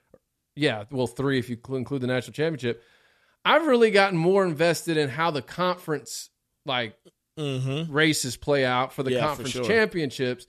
Yeah, well, three if you include the national championship, I've really gotten more invested in how the conference like mm-hmm. races play out for the yeah, conference for sure. championships.